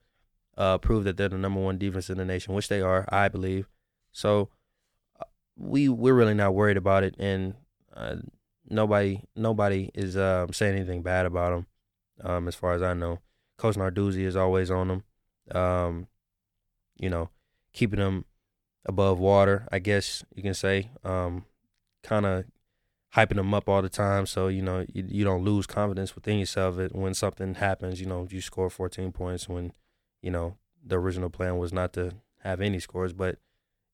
prove that they're the number one defense in the nation which they are i believe so we we're really not worried about it and uh, nobody nobody is uh, saying anything bad about them um, as far as i know coach narduzzi is always on them um, you know keeping them above water i guess you can say um, kind of hyping them up all the time so you know you, you don't lose confidence within yourself when something happens you know you score 14 points when you know the original plan was not to have any scores but